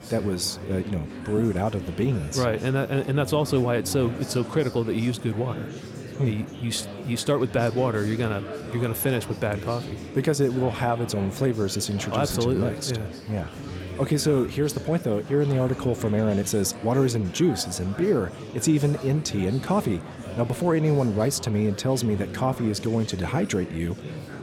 that was uh, you know brewed out of the beans. Right. And, that, and and that's also why it's so it's so critical that you use good water. Hmm. You, you, you start with bad water, you're going you're gonna to finish with bad coffee because it will have its own flavors it's introducing oh, to it. Absolutely. Yeah. Yeah. Okay, so here's the point, though. Here in the article from Aaron, it says water is in juice, it's in beer, it's even in tea and coffee. Now, before anyone writes to me and tells me that coffee is going to dehydrate you,